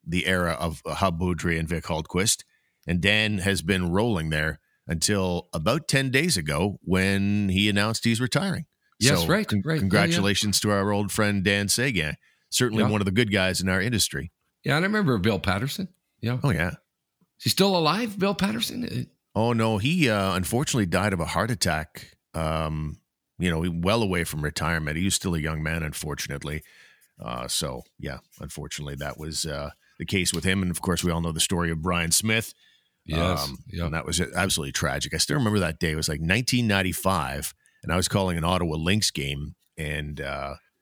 the era of Haboudri and Vic Haldquist and Dan has been rolling there until about ten days ago when he announced he's retiring. Yes. So right, c- right. Congratulations yeah, yeah. to our old friend Dan Sega. Certainly, yeah. one of the good guys in our industry. Yeah, and I remember Bill Patterson. Yeah. Oh, yeah. Is he still alive, Bill Patterson? Oh, no. He uh, unfortunately died of a heart attack, um, you know, well away from retirement. He was still a young man, unfortunately. Uh, so, yeah, unfortunately, that was uh, the case with him. And of course, we all know the story of Brian Smith. Yes. Um, yep. And that was absolutely tragic. I still remember that day. It was like 1995. And I was calling an Ottawa Lynx game, and uh,